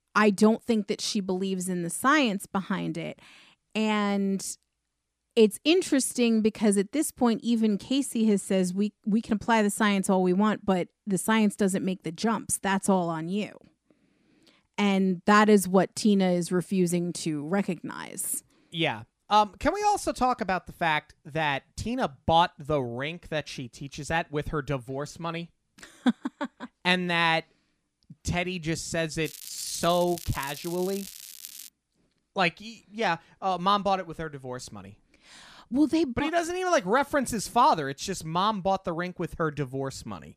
I don't think that she believes in the science behind it, and it's interesting because at this point, even Casey has says we we can apply the science all we want, but the science doesn't make the jumps. That's all on you, and that is what Tina is refusing to recognize. Yeah, um, can we also talk about the fact that Tina bought the rink that she teaches at with her divorce money, and that teddy just says it so casually like yeah uh, mom bought it with her divorce money well they bought- but he doesn't even like reference his father it's just mom bought the rink with her divorce money